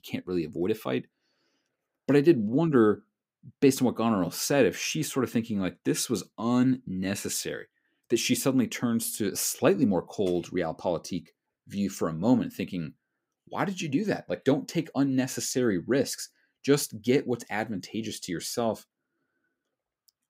can't really avoid a fight. But I did wonder, based on what Goneril said, if she's sort of thinking like this was unnecessary, that she suddenly turns to a slightly more cold realpolitik view for a moment, thinking, why did you do that? Like, don't take unnecessary risks, just get what's advantageous to yourself.